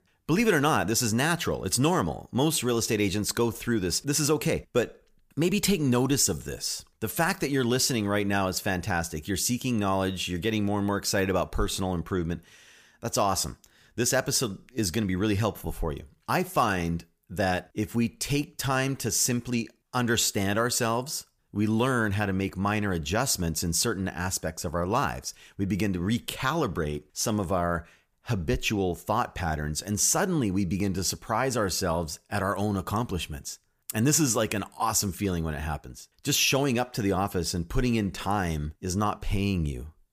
believe it or not this is natural it's normal most real estate agents go through this this is okay but maybe take notice of this the fact that you're listening right now is fantastic you're seeking knowledge you're getting more and more excited about personal improvement that's awesome this episode is going to be really helpful for you i find that if we take time to simply understand ourselves we learn how to make minor adjustments in certain aspects of our lives. We begin to recalibrate some of our habitual thought patterns, and suddenly we begin to surprise ourselves at our own accomplishments. And this is like an awesome feeling when it happens. Just showing up to the office and putting in time is not paying you.